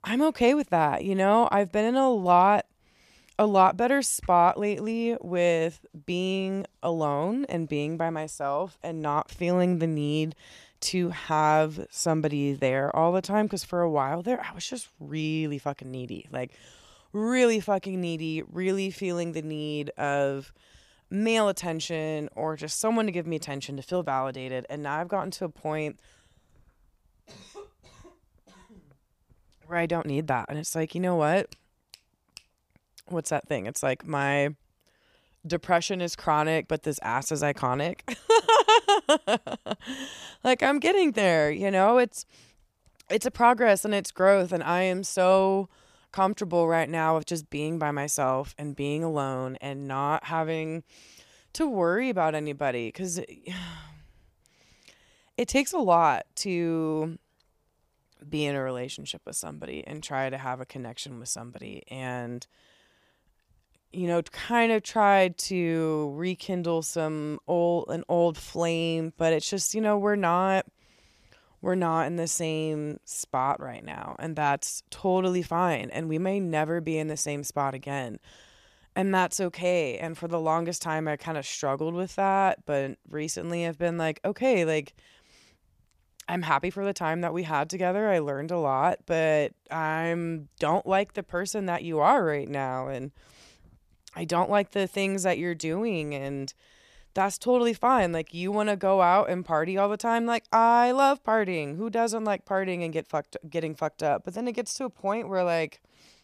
I'm okay with that. You know, I've been in a lot. A lot better spot lately with being alone and being by myself and not feeling the need to have somebody there all the time. Because for a while there, I was just really fucking needy like, really fucking needy, really feeling the need of male attention or just someone to give me attention to feel validated. And now I've gotten to a point where I don't need that. And it's like, you know what? what's that thing it's like my depression is chronic but this ass is iconic like i'm getting there you know it's it's a progress and it's growth and i am so comfortable right now with just being by myself and being alone and not having to worry about anybody cuz it, it takes a lot to be in a relationship with somebody and try to have a connection with somebody and you know, kind of tried to rekindle some old, an old flame, but it's just, you know, we're not, we're not in the same spot right now, and that's totally fine. And we may never be in the same spot again, and that's okay. And for the longest time, I kind of struggled with that, but recently I've been like, okay, like, I'm happy for the time that we had together. I learned a lot, but I'm don't like the person that you are right now, and. I don't like the things that you're doing and that's totally fine. Like you want to go out and party all the time. Like I love partying. Who doesn't like partying and get fucked, getting fucked up? But then it gets to a point where like